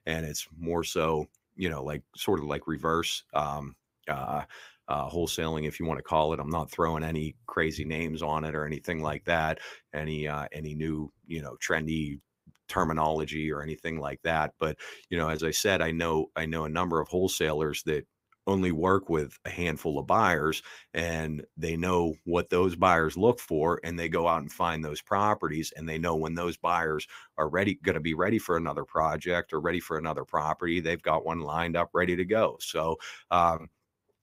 and it's more so you know like sort of like reverse um uh, uh wholesaling if you want to call it i'm not throwing any crazy names on it or anything like that any uh any new you know trendy Terminology or anything like that, but you know, as I said, I know I know a number of wholesalers that only work with a handful of buyers, and they know what those buyers look for, and they go out and find those properties, and they know when those buyers are ready, going to be ready for another project or ready for another property, they've got one lined up ready to go. So, um,